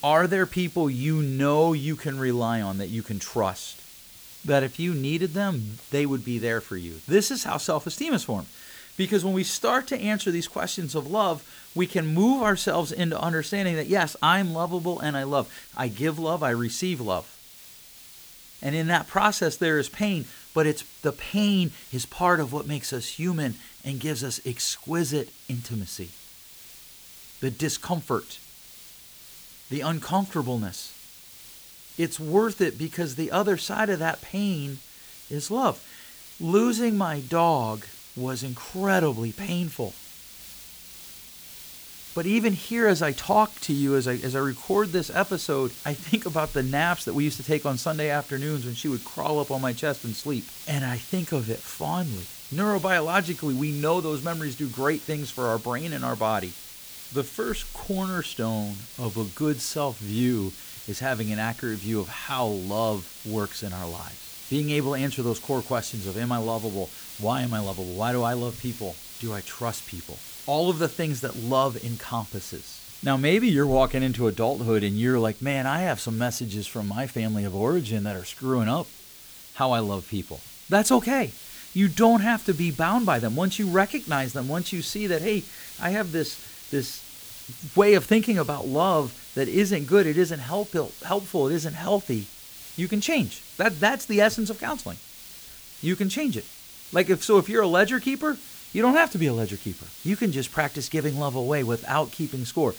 Are there people you know you can rely on, that you can trust, that if you needed them, they would be there for you? This is how self esteem is formed. Because when we start to answer these questions of love, we can move ourselves into understanding that yes, I'm lovable and I love. I give love, I receive love and in that process there is pain but it's the pain is part of what makes us human and gives us exquisite intimacy the discomfort the uncomfortableness it's worth it because the other side of that pain is love losing my dog was incredibly painful but even here as I talk to you, as I, as I record this episode, I think about the naps that we used to take on Sunday afternoons when she would crawl up on my chest and sleep. And I think of it fondly. Neurobiologically, we know those memories do great things for our brain and our body. The first cornerstone of a good self-view is having an accurate view of how love works in our lives. Being able to answer those core questions of, am I lovable? Why am I lovable? Why do I love people? Do I trust people? all of the things that love encompasses now maybe you're walking into adulthood and you're like man I have some messages from my family of origin that are screwing up how I love people that's okay you don't have to be bound by them once you recognize them once you see that hey I have this this way of thinking about love that isn't good it isn't helpful helpful it isn't healthy you can change that, that's the essence of counseling you can change it like, if so, if you're a ledger keeper, you don't have to be a ledger keeper. You can just practice giving love away without keeping score.